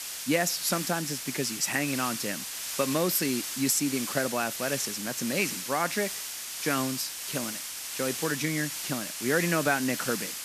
Yes, sometimes it's because he's hanging on to him, but mostly you see the incredible athleticism. That's amazing. Broderick Jones, killing it. Joey Porter Jr., killing it. We already know about Nick Herbig.